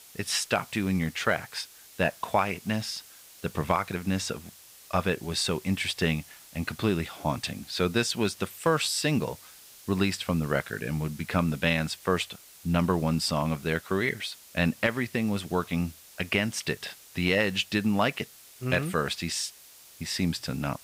it stopped you in your tracks. That quietness, the provocativeness of of it was so interesting and completely haunting. So, this was the first single released from the record and would become the band's first number one song of their careers. And everything was working against it. The Edge didn't like it mm-hmm. at first. He's, he seems to not